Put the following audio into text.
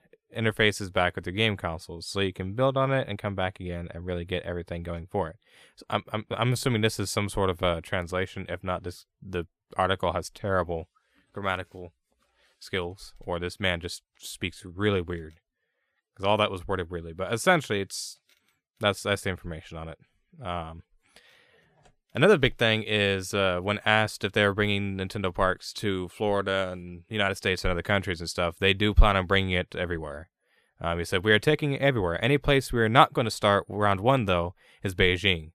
interfaces back with the game consoles so you can build on it and come back again and really get everything going for it. So I'm, I'm I'm assuming this is some sort of a translation if not this the article has terrible grammatical skills or this man just speaks really weird. Cuz all that was worded really, but essentially it's that's, that's the information on it. Um, Another big thing is, uh, when asked if they're bringing Nintendo parks to Florida and the United States and other countries and stuff, they do plan on bringing it everywhere. Um, uh, he said, we are taking it everywhere. Any place we are not going to start round one, though, is Beijing.